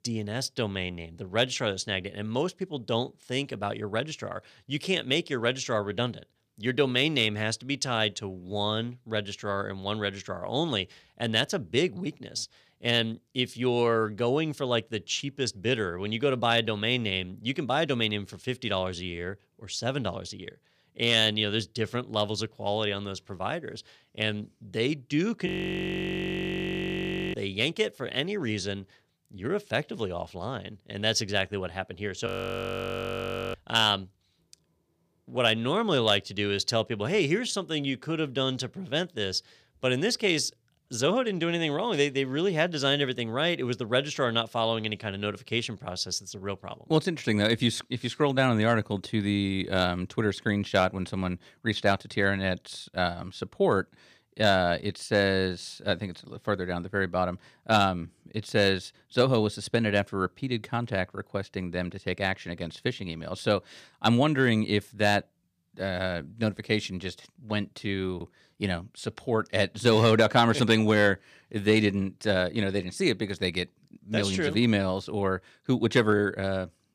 DNS domain name, the registrar that snagged it, and most people don't think about your registrar. You can't make your registrar redundant. Your domain name has to be tied to one registrar and one registrar only, and that's a big weakness. And if you're going for like the cheapest bidder, when you go to buy a domain name, you can buy a domain name for $50 a year or seven dollars a year. And you know there's different levels of quality on those providers. And they do control they yank it for any reason, you're effectively offline. and that's exactly what happened here. So Um, what I normally like to do is tell people, hey, here's something you could have done to prevent this. but in this case, Zoho didn't do anything wrong. They, they really had designed everything right. It was the registrar not following any kind of notification process that's the real problem. Well, it's interesting though. If you if you scroll down in the article to the um, Twitter screenshot when someone reached out to TRNet's, um support, uh, it says I think it's a little further down at the very bottom. Um, it says Zoho was suspended after repeated contact requesting them to take action against phishing emails. So I'm wondering if that uh notification just went to you know support at zoho.com or something where they didn't uh you know they didn't see it because they get millions of emails or who whichever